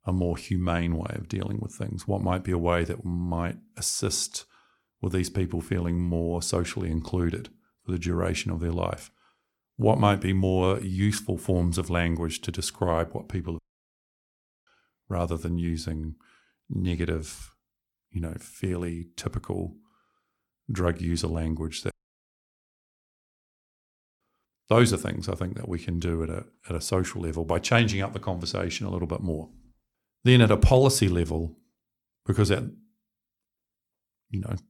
a more humane way of dealing with things? What might be a way that might assist with these people feeling more socially included for the duration of their life? What might be more useful forms of language to describe what people have rather than using negative? you know, fairly typical drug user language that's those are things i think that we can do at a, at a social level by changing up the conversation a little bit more. then at a policy level, because at, you know,